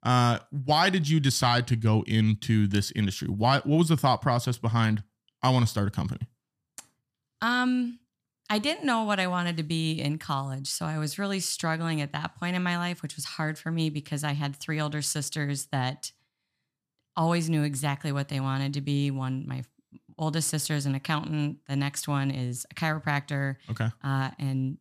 why did you decide to go into this industry why what was the thought process behind i want to start a company um, I didn't know what I wanted to be in college. So I was really struggling at that point in my life, which was hard for me because I had three older sisters that always knew exactly what they wanted to be. One, my oldest sister is an accountant, the next one is a chiropractor. okay. Uh, and